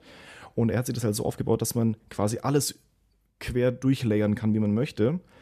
Und er hat sich das halt so aufgebaut, dass man quasi alles quer durchlayern kann, wie man möchte. Mhm.